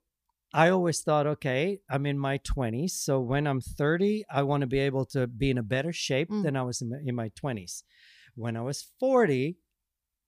I always thought, okay, I'm in my 20s. So when I'm 30, I want to be able to be in a better shape mm. than I was in my, in my 20s. When I was 40,